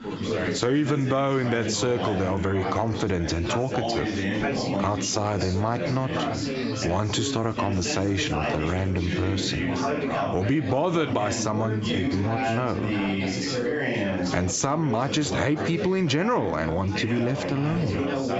So, even though in that circle they are very confident and talkative, outside they might not want to start a conversation with a random person. Or be bothered by someone they do not know. And some might just hate people in general and want to be left alone.